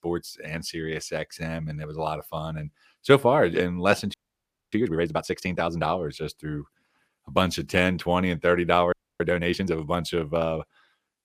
and Sirius XM and it was a lot of fun. And so far in less than two years, we raised about sixteen thousand dollars just through a bunch of 10, 20, and 30 dollar donations of a bunch of uh,